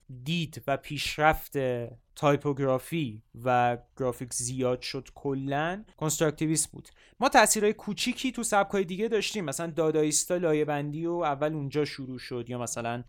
دید و پیشرفت تایپوگرافی و گرافیک زیاد شد کلا کنستراکتیویسم بود ما تاثیرهای کوچیکی تو سبکای دیگه داشتیم مثلا دادایستا لایه بندی و اول اونجا شروع شد یا مثلا